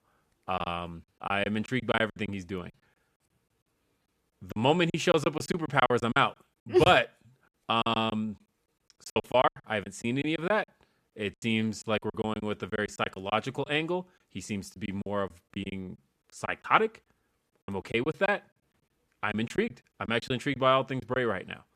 Um, I am intrigued by everything he's doing. The moment he shows up with superpowers, I'm out. But um So far, I haven't seen any of that. It seems like we're going with a very psychological angle. He seems to be more of being psychotic. I'm okay with that. I'm intrigued. I'm actually intrigued by all things Bray right now.